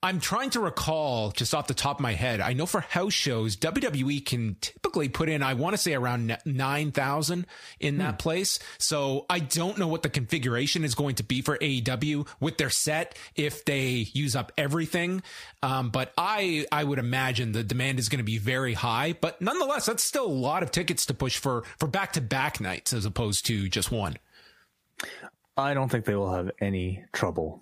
I'm trying to recall, just off the top of my head. I know for house shows, WWE can typically put in, I want to say around nine thousand in hmm. that place. So I don't know what the configuration is going to be for AEW with their set if they use up everything. Um, but I, I would imagine the demand is going to be very high. But nonetheless, that's still a lot of tickets to push for for back to back nights as opposed to just one. I don't think they will have any trouble